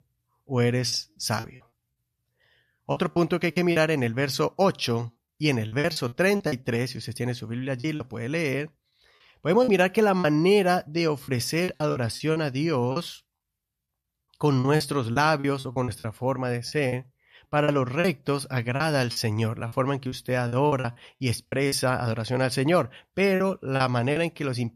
o eres sabio? Otro punto que hay que mirar en el verso 8 y en el verso 33, si usted tiene su Biblia allí, lo puede leer. Podemos mirar que la manera de ofrecer adoración a Dios con nuestros labios o con nuestra forma de ser. Para los rectos agrada al Señor la forma en que usted adora y expresa adoración al Señor, pero la manera en que los